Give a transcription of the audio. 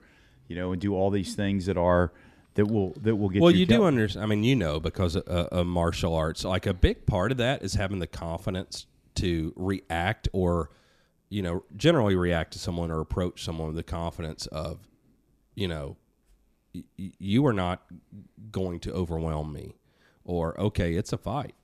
you know and do all these things that are that will that will get you Well you, you do kill. understand i mean you know because of, uh, of martial arts like a big part of that is having the confidence to react or you know generally react to someone or approach someone with the confidence of you know y- you are not going to overwhelm me Or okay, it's a fight.